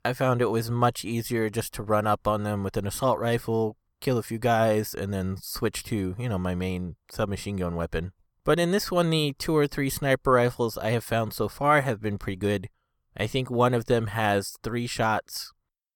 I found it was much easier just to run up on them with an assault rifle, kill a few guys, and then switch to, you know, my main submachine gun weapon. But in this one, the two or three sniper rifles I have found so far have been pretty good. I think one of them has three shots,